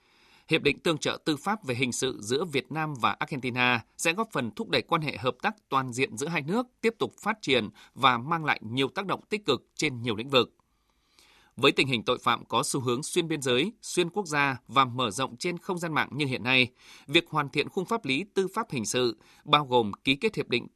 Hiệp định tương trợ tư pháp về hình sự giữa Việt Nam và Argentina sẽ góp phần thúc đẩy quan hệ hợp tác toàn diện giữa hai nước tiếp tục phát triển và mang lại nhiều tác động tích cực trên nhiều lĩnh vực. Với tình hình tội phạm có xu hướng xuyên biên giới, xuyên quốc gia và mở rộng trên không gian mạng như hiện nay, việc hoàn thiện khung pháp lý tư pháp hình sự, bao gồm ký kết hiệp định